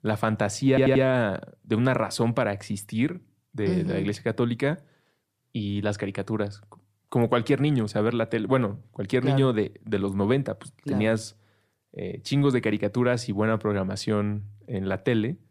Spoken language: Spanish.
La fantasía de una razón para existir de, uh-huh. de la Iglesia Católica y las caricaturas. Como cualquier niño, o sea, ver la tele. Bueno, cualquier claro. niño de, de los 90, pues claro. tenías eh, chingos de caricaturas y buena programación en la tele.